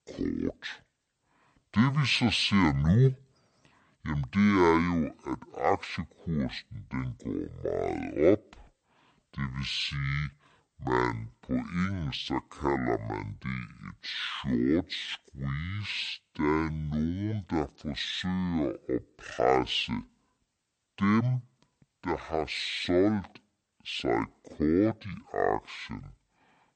kort. Det vi så ser nu, jamen det er jo, at aktiekursen den går meget op. Det vil sige, at på engelsk der kalder man det et short squeeze. Der er nogen, der forsøger at presse dem, der har solgt sig kort i aktien,